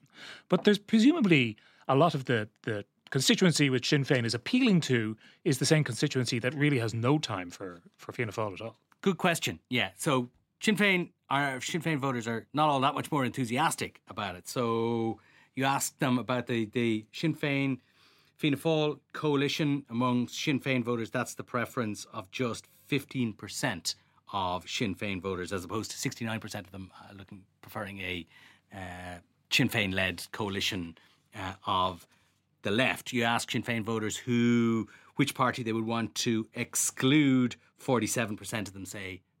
But there's presumably a lot of the the constituency which Sinn Fein is appealing to is the same constituency that really has no time for for Fianna Fáil at all. Good question. Yeah. So Sinn Fein, our Sinn Fein voters are not all that much more enthusiastic about it. So. You ask them about the, the Sinn Féin Fianna Fáil coalition among Sinn Féin voters. That's the preference of just 15% of Sinn Féin voters, as opposed to 69% of them uh, looking preferring a uh, Sinn Féin-led coalition uh, of the left. You ask Sinn Féin voters who, which party they would want to exclude. 47% of them say